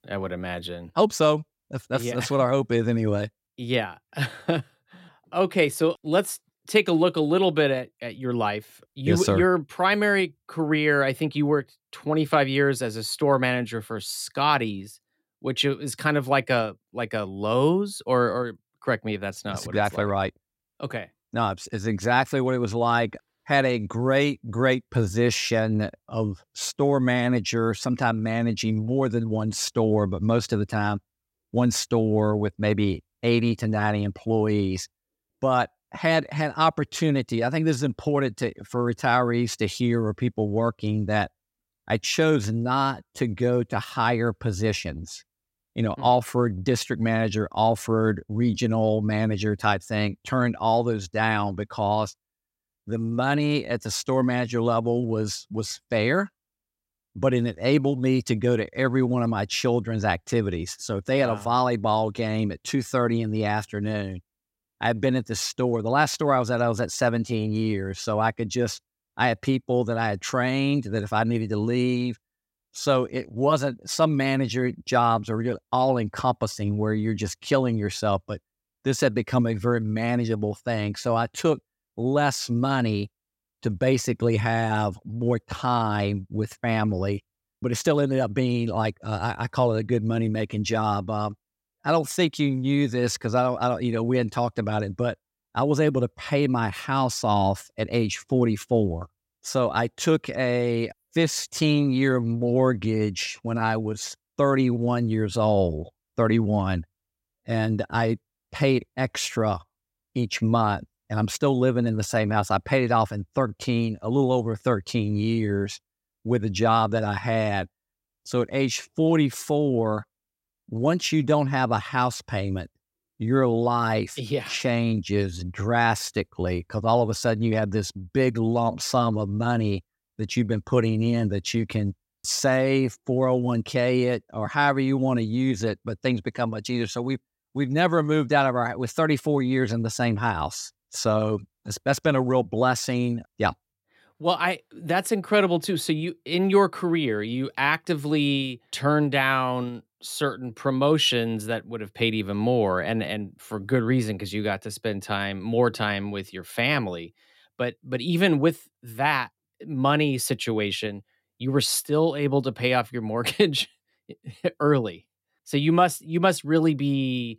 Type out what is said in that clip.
I would imagine. Hope so. That's, that's, yeah. that's what our hope is anyway. Yeah. okay, so let's take a look a little bit at, at your life. You, yes, sir. your primary career, I think you worked 25 years as a store manager for Scotty's. Which is kind of like a like a Lowe's or or correct me if that's not that's what exactly it's like. right. Okay, no, it's, it's exactly what it was like. Had a great great position of store manager, sometimes managing more than one store, but most of the time, one store with maybe eighty to ninety employees. But had had opportunity. I think this is important to for retirees to hear or people working that I chose not to go to higher positions you know mm-hmm. offered district manager offered regional manager type thing turned all those down because the money at the store manager level was was fair but it enabled me to go to every one of my children's activities so if they had wow. a volleyball game at 2:30 in the afternoon I'd been at the store the last store I was at I was at 17 years so I could just I had people that I had trained that if I needed to leave so it wasn't some manager jobs or really all encompassing where you're just killing yourself but this had become a very manageable thing so i took less money to basically have more time with family but it still ended up being like uh, I, I call it a good money making job um, i don't think you knew this because I don't, I don't you know we hadn't talked about it but i was able to pay my house off at age 44 so i took a 15 year mortgage when I was 31 years old, 31. And I paid extra each month, and I'm still living in the same house. I paid it off in 13, a little over 13 years with a job that I had. So at age 44, once you don't have a house payment, your life changes drastically because all of a sudden you have this big lump sum of money. That you've been putting in that you can save 401k it or however you want to use it, but things become much easier. So we've we've never moved out of our house with 34 years in the same house. So it's, that's been a real blessing. Yeah. Well, I that's incredible too. So you in your career, you actively turned down certain promotions that would have paid even more, and and for good reason because you got to spend time more time with your family. But but even with that money situation, you were still able to pay off your mortgage early. So you must you must really be